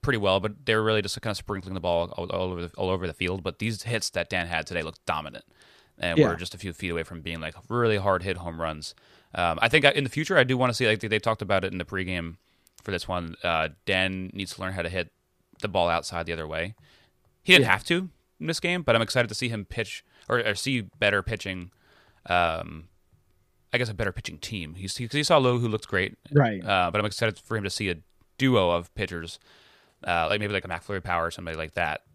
pretty well, but they're really just kind of sprinkling the ball all, all over the, all over the field. But these hits that Dan had today looked dominant, and yeah. were just a few feet away from being like really hard hit home runs. Um, I think in the future I do want to see. like They, they talked about it in the pregame for this one. Uh, Dan needs to learn how to hit the ball outside the other way. He didn't yeah. have to in this game, but I'm excited to see him pitch or, or see better pitching um I guess a better pitching team. because he, he, he saw Lou who looks great. Right. Uh, but I'm excited for him to see a duo of pitchers, uh like maybe like a McFlurry Power or somebody like that,